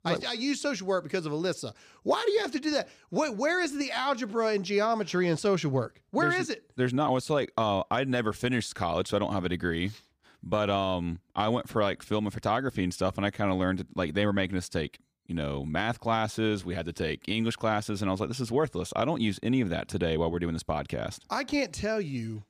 like, I, I use social work because of alyssa why do you have to do that Wait, where is the algebra and geometry in social work where is it a, there's not it's like uh, i never finished college so i don't have a degree but um i went for like film and photography and stuff and i kind of learned like they were making a mistake you know, math classes, we had to take English classes. And I was like, this is worthless. I don't use any of that today while we're doing this podcast. I can't tell you